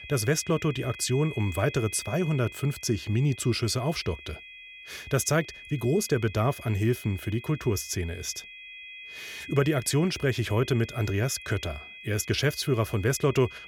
dass Westlotto die Aktion um weitere 250 Mini-Zuschüsse aufstockte. Das zeigt, wie groß der Bedarf an Hilfen für die Kulturszene ist. Über die Aktion spreche ich heute mit Andreas Kötter. Er ist Geschäftsführer von Westlotto